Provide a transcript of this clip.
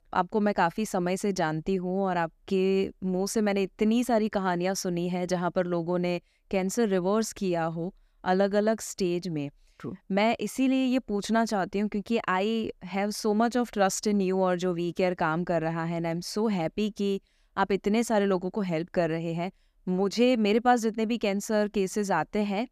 आपको मैं काफी समय से जानती हूँ और आपके मुंह से मैंने इतनी सारी कहानियाँ सुनी है जहाँ पर लोगों ने कैंसर रिवर्स किया हो अलग अलग स्टेज में True. मैं इसीलिए ये पूछना चाहती हूँ क्योंकि I have so much of trust in you और जो वी केयर काम कर रहा हैप्पी so कि आप इतने सारे लोगों को हेल्प कर रहे हैं मुझे मेरे पास जितने भी कैंसर केसेस आते हैं